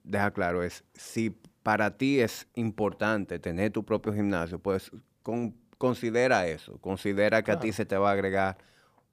dejar claro es, si para ti es importante tener tu propio gimnasio, pues con, considera eso, considera que claro. a ti se te va a agregar